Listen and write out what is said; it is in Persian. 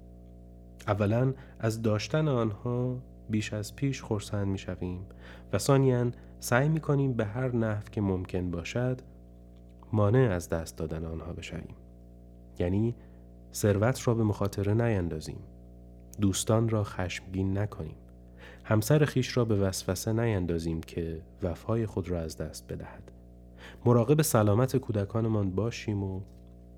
اولا از داشتن آنها بیش از پیش خرسند می شویم و ثانیا سعی می کنیم به هر نحو که ممکن باشد مانع از دست دادن آنها بشویم یعنی ثروت را به مخاطره نیاندازیم دوستان را خشمگین نکنیم همسر خیش را به وسوسه نیاندازیم که وفای خود را از دست بدهد مراقب سلامت کودکانمان باشیم و